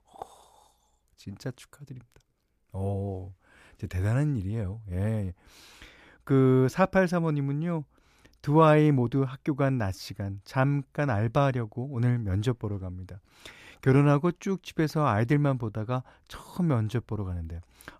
진짜 축하드립니다. 오, 대단한 일이에요. 예. 그, 4835님은요, 두 아이 모두 학교 간낮 시간, 잠깐 알바하려고 오늘 면접 보러 갑니다. 결혼하고 쭉 집에서 아이들만 보다가 처음 면접 보러 가는데,